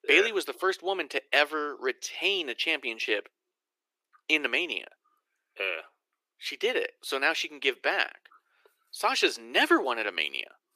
Bailey yeah. was the first woman to ever retain a championship in the mania. Yeah. She did it. So now she can give back. Sasha's never wanted a mania,